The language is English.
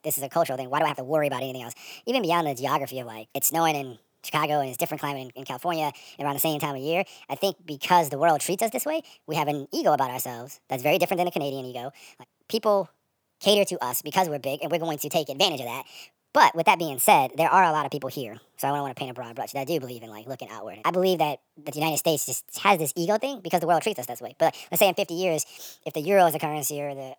this is a cultural thing. Why do I have to worry about anything else? Even beyond the geography of like, it's snowing and chicago and it's different climate in, in california around the same time of year i think because the world treats us this way we have an ego about ourselves that's very different than the canadian ego like people cater to us because we're big and we're going to take advantage of that but with that being said there are a lot of people here so i don't want to paint a broad brush that i do believe in like looking outward i believe that that the United States just has this ego thing because the world treats us that way. But like, let's say in 50 years, if the euro is the currency, or the